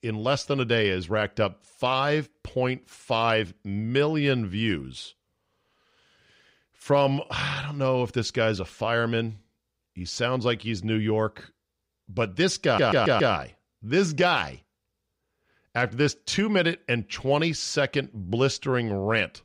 in less than a day has racked up 5.5 million views from i don't know if this guy's a fireman he sounds like he's new york but this guy this guy after this 2 minute and 20 second blistering rant